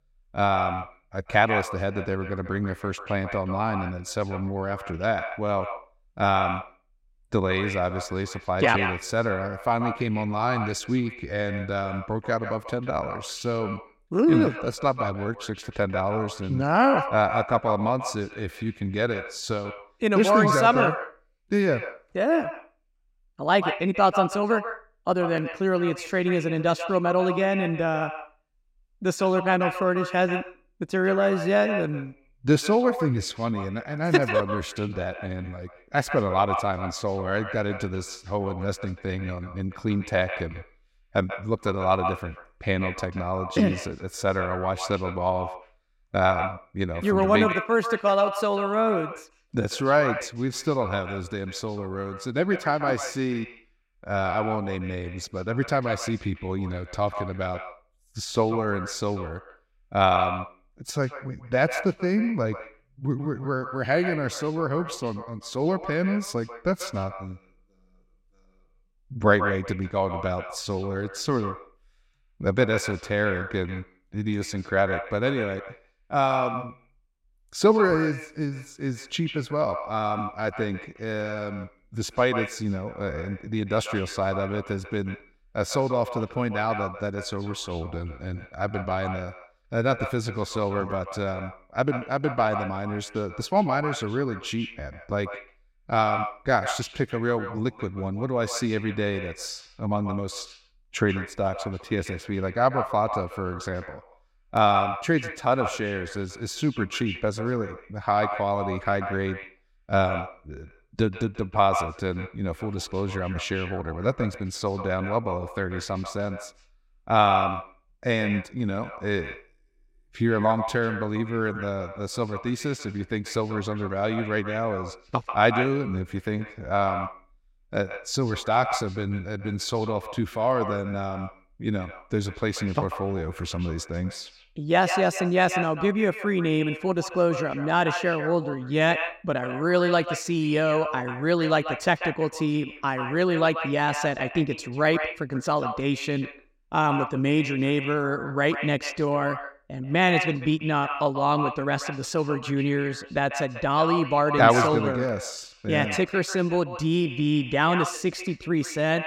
a catalyst ahead that they were going to bring their first plant online, and then several more after that. Well. Um, Delays, obviously, supply yeah. chain, et cetera. It finally came online this week and um, broke out above $10. So, Ooh. you know, that's not bad work, $6 to $10, and no. uh, a couple of months if you can get it. So, in a boring summer. Yeah. Yeah. I like it. Any thoughts on silver? Other than clearly it's trading as an industrial metal again, and uh, the solar panel shortage hasn't materialized yet. And, the solar thing is funny, and, and I never understood that, man. Like, I spent a lot of time on solar. I got into this whole investing thing on, in clean tech and, and looked at a lot of different panel technologies, yeah. et cetera, watched them evolve. Um, you know, you were one big... of the first to call out solar roads. That's right. We still don't have those damn solar roads. And every time I see, uh, I won't name names, but every time I see people, you know, talking about solar and silver, um, it's like wait, that's the thing like we're we're we're hanging our silver hopes on on solar panels like that's not the right way to be going about solar it's sort of a bit esoteric and idiosyncratic but anyway um silver is is is cheap as well um i think um despite it's you know uh, in, the industrial side of it has been uh, sold off to the point now that that it's oversold and and i've been buying a uh, not the physical silver, but um, I've been I've been buying the miners. The the small miners are really cheap, man. Like, um, gosh, just pick a real liquid one. What do I see every day that's among the most traded stocks on the TSXV? Like Abrupta, for example, um, trades a ton of shares. is is super cheap That's a really high quality, high grade, um, d- d- deposit. And you know, full disclosure, I'm a shareholder, but that thing's been sold down well below thirty some cents. Um, and you know. It, if you're a long-term believer in the, the silver thesis, if you think silver is undervalued right now, as I do, and if you think um, uh, silver stocks have been had been sold off too far, then um, you know there's a place in your portfolio for some of these things. Yes, yes, and yes, and I'll give you a free name. And full disclosure, I'm not a shareholder yet, but I really like the CEO. I really like the technical team. I really like the asset. I think it's ripe for consolidation um, with the major neighbor right next door. And man, it's been beaten up along with the rest of the silver juniors. That's a Dolly Barden that was silver. Yes. Yeah, ticker symbol DV down to 63